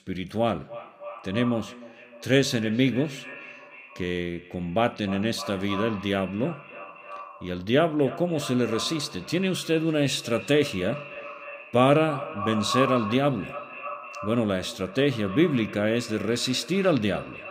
Tenemos tres enemigos que combaten en esta vida, el diablo, y al diablo, ¿cómo se le resiste? ¿Tiene usted una estrategia para vencer al diablo? Bueno, la estrategia bíblica es de resistir al diablo.